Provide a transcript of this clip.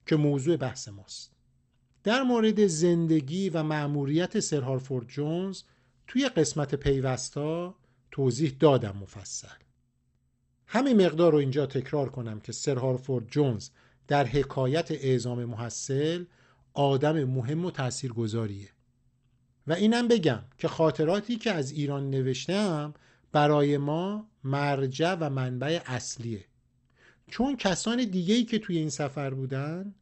که موضوع بحث ماست در مورد زندگی و معموریت سر هارفورد جونز توی قسمت پیوستا توضیح دادم مفصل همین مقدار رو اینجا تکرار کنم که سر هارفورد جونز در حکایت اعزام محصل آدم مهم و تأثیر گذاریه و اینم بگم که خاطراتی که از ایران نوشتم برای ما مرجع و منبع اصلیه چون کسان دیگهی که توی این سفر بودن